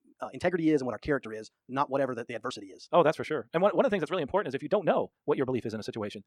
uh, integrity is and what our character is, not whatever the, the adversity is. oh, that's for sure. and one one of the things that's really important is if you don't know, what your belief is in a situation,